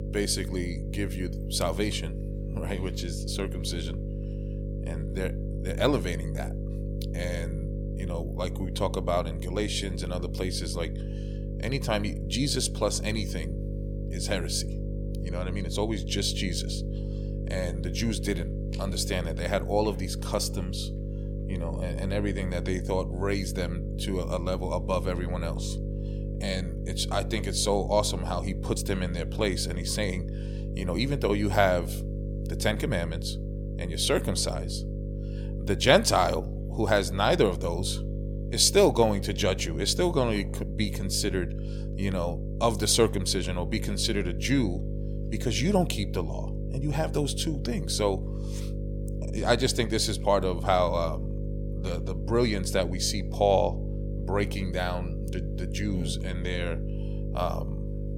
Basically, give you salvation, right? Which is the circumcision, and they're they're elevating that. And you know, like we talk about in Galatians and other places, like anytime he, Jesus plus anything is heresy. You know what I mean? It's always just Jesus, and the Jews didn't understand that they had all of these customs, you know, and, and everything that they thought raised them to a, a level above everyone else and it's i think it's so awesome how he puts them in their place and he's saying you know even though you have the ten commandments and you're circumcised the gentile who has neither of those is still going to judge you it's still going to be considered you know of the circumcision or be considered a jew because you don't keep the law and you have those two things so i just think this is part of how um, the the brilliance that we see paul Breaking down the the Jews mm-hmm. and their, um